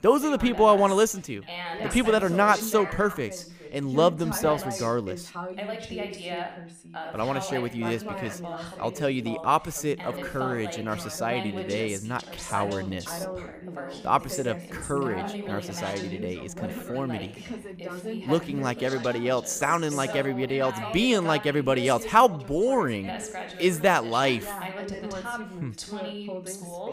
Those are the people I want to listen to. The people that are not so perfect and love themselves regardless. But I want to share with you this because. I'll tell you the opposite of courage in our society today is not cowardness. The opposite of courage in our society today is conformity. Looking like everybody else, sounding like everybody else, being like everybody else. How boring is that life? Hmm.